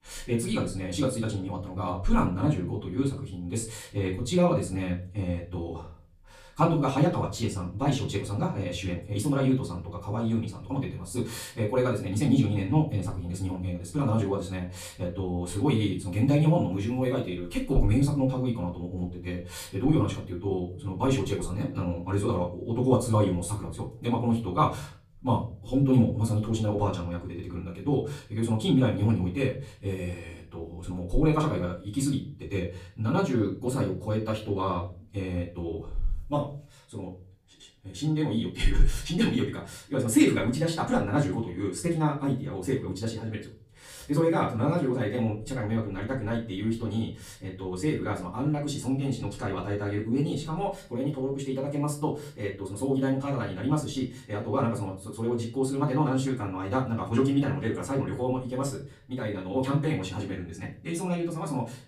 えー、次がですね4月1日に見終わったのが「プラン75」という作品です、えー、こちらはですねえー、っと監督が早川千恵さん、倍賞千恵子さんが、えー、主演、えー。磯村優斗さんとか河合優美さんとかも出てます。えー、これがですね、2022年の、えー、作品です。日本映画です。プラン75はですね、えー、っと、すごい、その現代日本の矛盾を描いている、結構僕名作の類かなとも思ってて、えー、どういう話かっていうと、その倍賞千恵子さんね、あの、あれですよ、だから、男は辛いよの桜。ですよでまあこの人がまあ本当にもうまさに等身大のおばあちゃんの役で出てくるんだけど結局その近未来の日本においてえー、っとそのもう高齢化社会が行き過ぎてて75歳を超えた人はえー、っとまあその。死んでもいいよっていう、死んでもいいよっていうか、要はその政府が打ち出したプラン75という素敵なアイディアを政府が打ち出し始めるんですよ。でそれがその75歳でもう社会の迷惑になりたくないっていう人に、えっと、政府がその安楽死尊厳死の機会を与えてあげる上にしかもこれに登録していただけますと、えっと、その葬儀代も高いになりますしあとはなんかそ,のそ,それを実行するまでの何週間の間なんか補助金みたいなのも出るから最後の旅行も行けますみたいなのをキャンペーンをし始めるんですね。で磯村雄斗さんはその